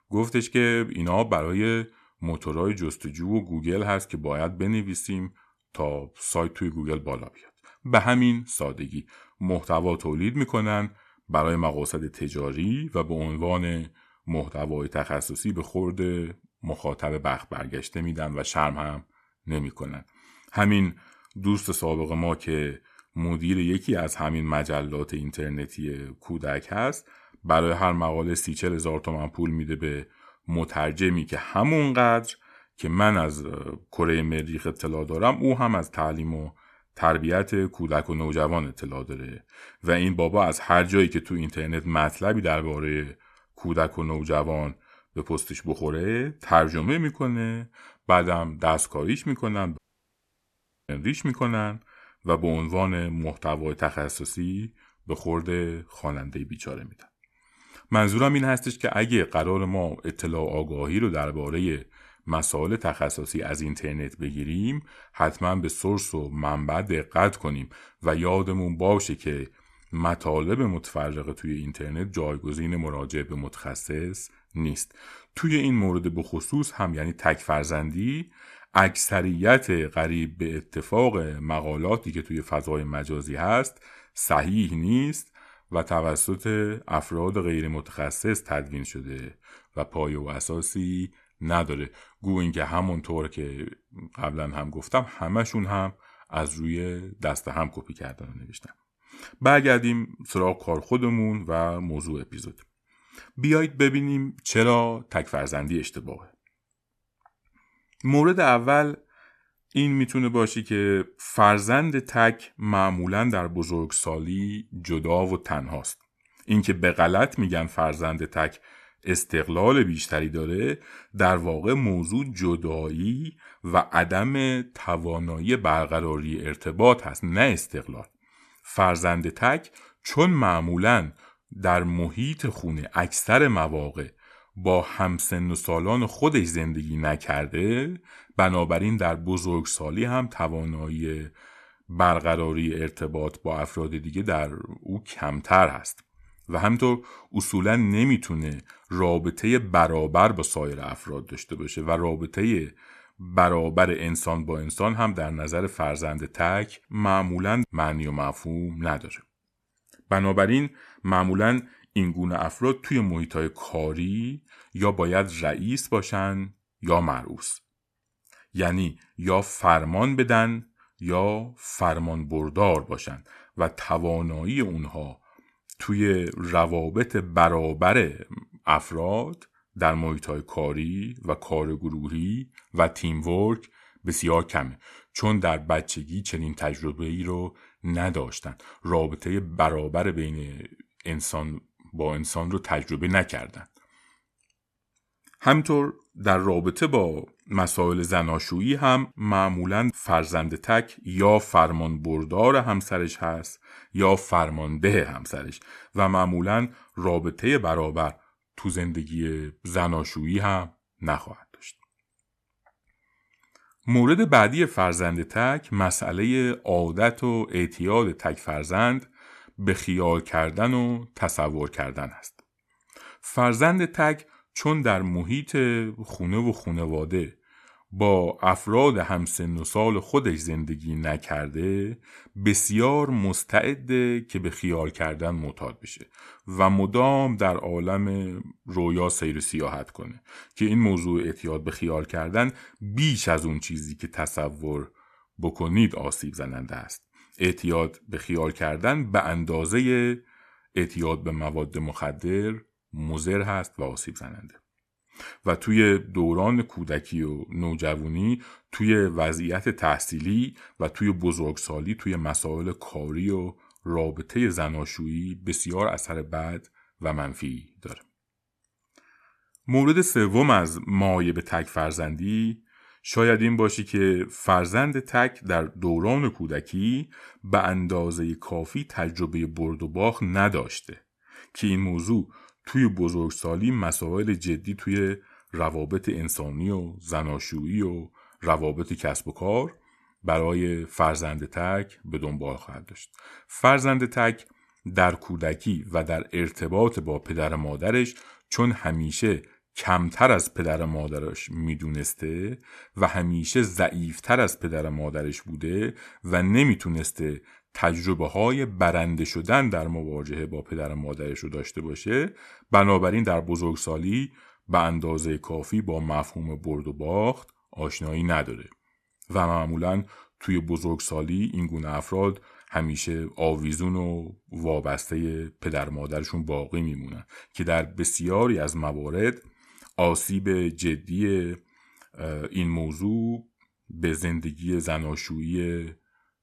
گفتش که اینا برای موتورهای جستجو و گوگل هست که باید بنویسیم تا سایت توی گوگل بالا بیاد به همین سادگی محتوا تولید میکنن برای مقاصد تجاری و به عنوان محتوای تخصصی به خورد مخاطب بخ برگشته میدن و شرم هم نمیکنند. همین دوست سابق ما که مدیر یکی از همین مجلات اینترنتی کودک هست برای هر مقاله سی چل تومن پول میده به مترجمی که همونقدر که من از کره مریخ اطلاع دارم او هم از تعلیم و تربیت کودک و نوجوان اطلاع داره و این بابا از هر جایی که تو اینترنت مطلبی درباره کودک و نوجوان به پستش بخوره ترجمه میکنه بعدم دستکاریش میکنن به فرندیش میکنن و به عنوان محتوای تخصصی به خورد خواننده بیچاره میدن منظورم این هستش که اگه قرار ما اطلاع آگاهی رو درباره مسائل تخصصی از اینترنت بگیریم حتما به سرس و منبع دقت کنیم و یادمون باشه که مطالب متفرق توی اینترنت جایگزین مراجعه به متخصص نیست توی این مورد بخصوص هم یعنی تک فرزندی اکثریت قریب به اتفاق مقالاتی که توی فضای مجازی هست صحیح نیست و توسط افراد غیر متخصص تدوین شده و پای و اساسی نداره گو اینکه همون طور که قبلا هم گفتم همشون هم از روی دست هم کپی کردن رو نوشتن برگردیم سراغ کار خودمون و موضوع اپیزود بیایید ببینیم چرا تک فرزندی اشتباهه مورد اول این میتونه باشی که فرزند تک معمولا در بزرگسالی جدا و تنهاست اینکه به غلط میگن فرزند تک استقلال بیشتری داره در واقع موضوع جدایی و عدم توانایی برقراری ارتباط هست نه استقلال فرزند تک چون معمولا در محیط خونه اکثر مواقع با همسن و سالان خودش زندگی نکرده بنابراین در بزرگسالی هم توانایی برقراری ارتباط با افراد دیگه در او کمتر هست و همطور اصولا نمیتونه رابطه برابر با سایر افراد داشته باشه و رابطه برابر انسان با انسان هم در نظر فرزند تک معمولا معنی و مفهوم نداره بنابراین معمولا این گونه افراد توی محیط کاری یا باید رئیس باشن یا مرعوس یعنی یا فرمان بدن یا فرمان بردار باشن و توانایی اونها توی روابط برابر افراد در محیط کاری و کار گروهی و تیم ورک بسیار کمه چون در بچگی چنین تجربه ای رو نداشتن رابطه برابر بین انسان با انسان رو تجربه نکردن همطور در رابطه با مسائل زناشویی هم معمولا فرزند تک یا فرمان بردار همسرش هست یا فرمانده همسرش و معمولا رابطه برابر تو زندگی زناشویی هم نخواهد داشت مورد بعدی فرزند تک مسئله عادت و اعتیاد تک فرزند به خیال کردن و تصور کردن است. فرزند تک چون در محیط خونه و خونواده با افراد همسن و سال خودش زندگی نکرده بسیار مستعده که به خیال کردن معتاد بشه و مدام در عالم رویا سیر سیاحت کنه که این موضوع اعتیاد به خیال کردن بیش از اون چیزی که تصور بکنید آسیب زننده است اعتیاد به خیال کردن به اندازه اعتیاد به مواد مخدر مزر هست و آسیب زننده و توی دوران کودکی و نوجوانی توی وضعیت تحصیلی و توی بزرگسالی توی مسائل کاری و رابطه زناشویی بسیار اثر بد و منفی داره مورد سوم از مایه تک فرزندی شاید این باشی که فرزند تک در دوران کودکی به اندازه کافی تجربه برد و باخ نداشته که این موضوع توی بزرگسالی مسائل جدی توی روابط انسانی و زناشویی و روابط کسب و کار برای فرزند تک به دنبال خواهد داشت فرزند تک در کودکی و در ارتباط با پدر مادرش چون همیشه کمتر از پدر مادرش میدونسته و همیشه ضعیفتر از پدر مادرش بوده و نمیتونسته تجربه های برنده شدن در مواجهه با پدر مادرش رو داشته باشه بنابراین در بزرگسالی به اندازه کافی با مفهوم برد و باخت آشنایی نداره و معمولا توی بزرگسالی این گونه افراد همیشه آویزون و وابسته پدر مادرشون باقی میمونن که در بسیاری از موارد آسیب جدی این موضوع به زندگی زناشویی